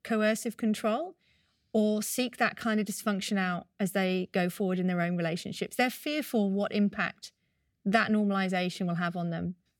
coercive control or seek that kind of dysfunction out as they go forward in their own relationships? They're fearful what impact that normalisation will have on them.